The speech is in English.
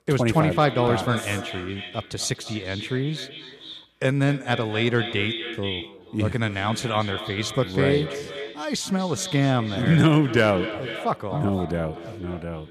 it was $25, $25 bucks. for an entry, up to 60 entries. And then at a later date, they'll you yeah. can announce it on their Facebook page. right. I smell a scam there, no doubt. Like fuck off, no doubt, no doubt.